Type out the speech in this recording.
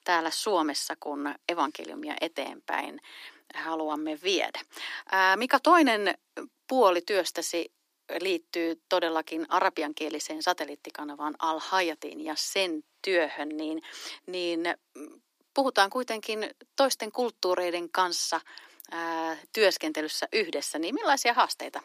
täällä Suomessa, kun evankeliumia eteenpäin haluamme viedä. Mikä toinen puoli työstäsi liittyy todellakin arabiankieliseen satelliittikanavaan al hayatin ja sen työhön, niin, niin, puhutaan kuitenkin toisten kulttuureiden kanssa – työskentelyssä yhdessä, niin millaisia haasteita